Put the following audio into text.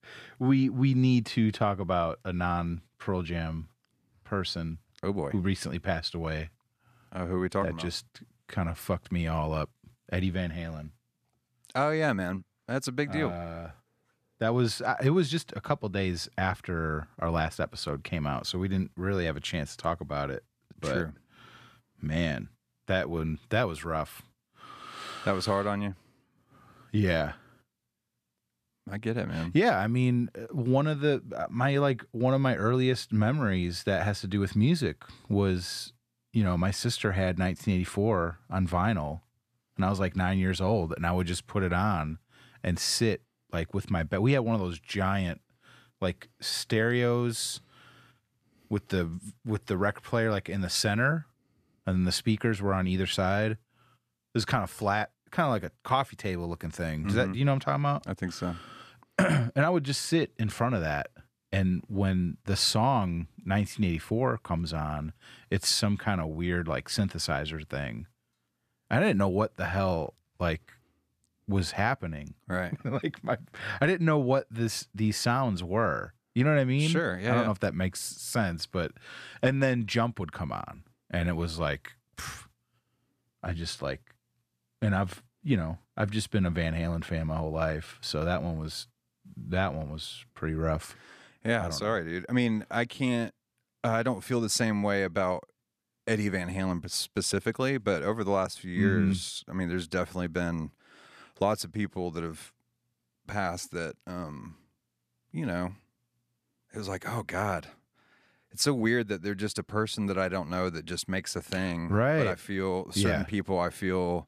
we we need to talk about a non pearl jam person oh boy who recently passed away oh uh, who are we talking that about that just kind of fucked me all up eddie van halen oh yeah man that's a big deal uh, that was uh, it was just a couple days after our last episode came out so we didn't really have a chance to talk about it but, True. man that one that was rough that was hard on you yeah i get it man yeah i mean one of the my like one of my earliest memories that has to do with music was you know my sister had 1984 on vinyl and i was like 9 years old and i would just put it on and sit like with my be- we had one of those giant like stereos with the with the record player like in the center and the speakers were on either side it was kind of flat kind of like a coffee table looking thing Do mm-hmm. that you know what i'm talking about i think so and i would just sit in front of that and when the song 1984 comes on, it's some kind of weird like synthesizer thing. I didn't know what the hell like was happening right like my, I didn't know what this these sounds were. you know what I mean? Sure. Yeah, I don't yeah. know if that makes sense, but and then jump would come on and it was like pff, I just like and I've you know, I've just been a Van Halen fan my whole life, so that one was that one was pretty rough. Yeah, sorry, know. dude. I mean, I can't. Uh, I don't feel the same way about Eddie Van Halen specifically, but over the last few mm-hmm. years, I mean, there's definitely been lots of people that have passed. That, um, you know, it was like, oh god, it's so weird that they're just a person that I don't know that just makes a thing. Right. But I feel certain yeah. people. I feel